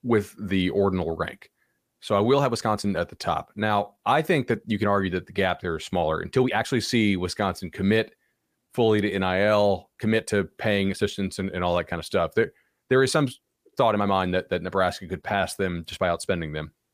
with the ordinal rank. So I will have Wisconsin at the top. Now, I think that you can argue that the gap there is smaller until we actually see Wisconsin commit fully to NIL, commit to paying assistance and, and all that kind of stuff. There, there is some thought in my mind that, that Nebraska could pass them just by outspending them.